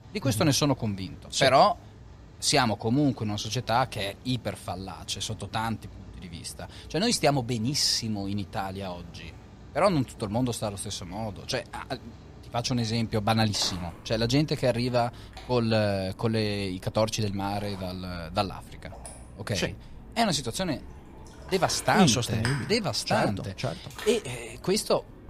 di questo mm-hmm. ne sono convinto, sì. però siamo comunque in una società che è iperfallace sotto tanti punti di vista. Cioè noi stiamo benissimo in Italia oggi, però non tutto il mondo sta allo stesso modo. Cioè, ah, ti faccio un esempio banalissimo, cioè la gente che arriva col, con le, i catorci del mare dal, dall'Africa, okay? sì. è una situazione devastante, insostenibile, devastante certo. e eh, questo...